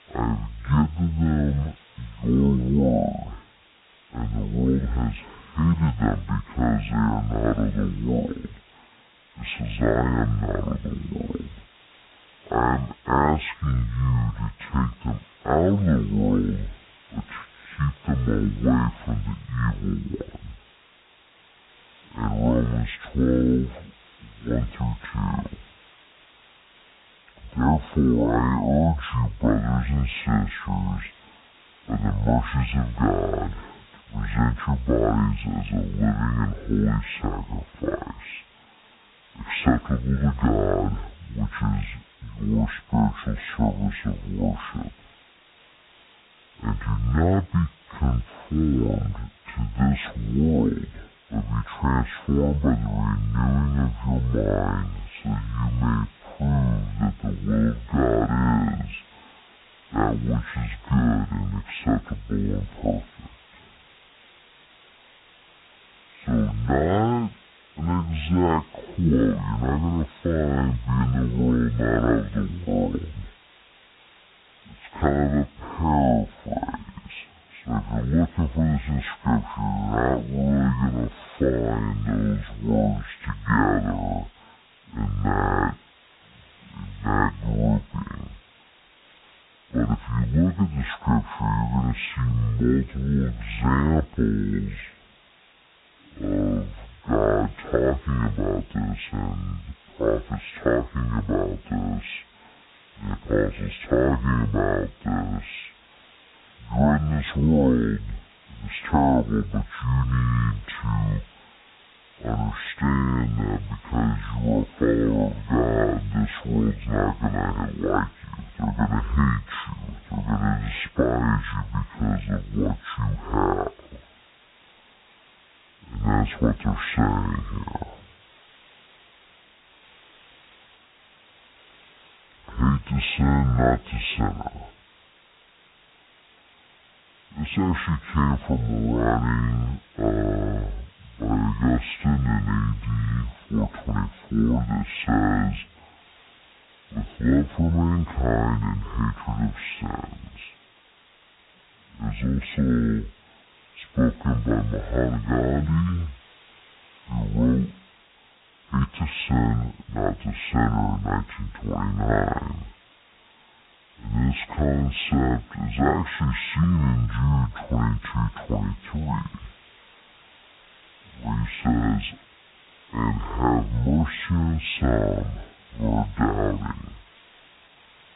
I have given them your word, and the world has hated them because they are not of the world, just as I am not of the world. I am asking you to take them out of the world, but to keep them away from the evil one. And Romans twelve one through two therefore i urge you brothers and sisters by the mercies of god to present your bodies as a living and holy sacrifice acceptable to god which is your spiritual service of worship and do not be conformed to this world but be transformed by the renewing of your mind so that you may prove that the will of god is that which is good and acceptable and perfect. so not an exact quote you're not gonna find be in the world not out of the world. It's kind of a paraphrase. So if you're looking for this in scripture, you're not really going to find those words together in that in that grouping. But if you look at the scripture, you're going to see multiple examples of God talking about this and the prophets talking about this and the apostles talking about this. You're in this world and it's terrible, but you need to understand that because you're a follower of God, this world's not going to like you. They're going to hate you. They're going to despise you because of what you have. And that's what they're saying here. Hate to sin, not to sinner. This actually came from a writing uh, by Augustine in AD 424 that says, "With love for mankind and hatred of sins." It was also spoken by Mahatma Gandhi, who wrote, "Hate to sin, not to sinner," in 1929. And this concept is actually seen in Jude 22, 23, where he says, "And have mercy on some who are doubting,